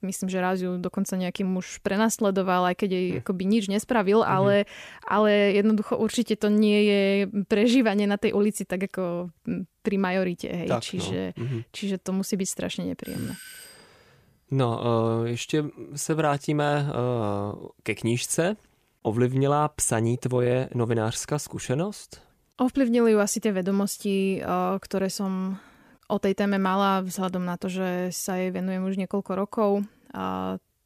Myslím, že raz ju dokonca nejaký muž prenasledoval, aj keď jej mm. by nič nespravil, mm -hmm. ale, ale jednoducho určite to nie je prežívanie na tej ulici tak ako pri Majorite, hej? Tak, čiže, no. mm -hmm. čiže to musí byť strašne nepríjemné. No, ešte se vrátime ke knížce. Ovlivnila psaní tvoje novinárska zkušenost? Ovlivnili ju asi tie vedomosti, ktoré som o tej téme mala, vzhľadom na to, že sa jej venujem už niekoľko rokov. A